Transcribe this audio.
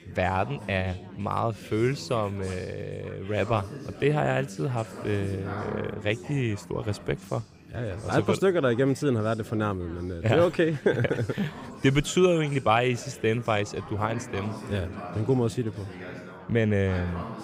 verden er meget følsomme øh, rapper. Og det har jeg altid haft øh, rigtig stor respekt for. Ja, ja. stykker, der igennem tiden har været lidt fornærmet, men øh, det ja. er okay. det betyder jo egentlig bare i sidste ende faktisk, at du har en stemme. Ja, det er en god måde at sige det på. Men